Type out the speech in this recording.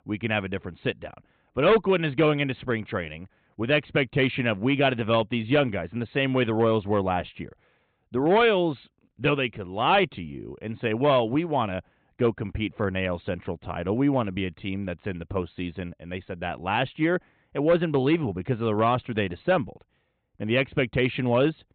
We can have a different sit down. But Oakland is going into spring training with expectation of we got to develop these young guys in the same way the Royals were last year. The Royals. Though they could lie to you and say, "Well, we want to go compete for an AL Central title. We want to be a team that's in the postseason," and they said that last year, it wasn't believable because of the roster they'd assembled. And the expectation was: